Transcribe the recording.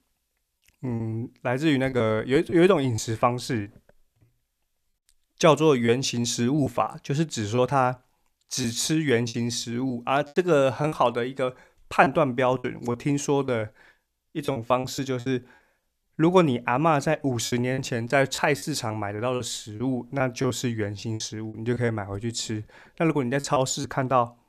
，嗯，来自于那个有有一种饮食方式叫做圆形食物法，就是只说他只吃圆形食物啊，这个很好的一个判断标准。我听说的一种方式就是，如果你阿妈在五十年前在菜市场买得到的食物，那就是圆形食物，你就可以买回去吃。那如果你在超市看到，